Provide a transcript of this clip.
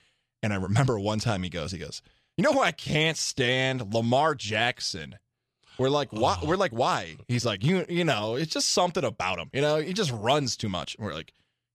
and i remember one time he goes he goes you know who i can't stand lamar jackson we're like what we're like why he's like you you know it's just something about him you know he just runs too much and we're like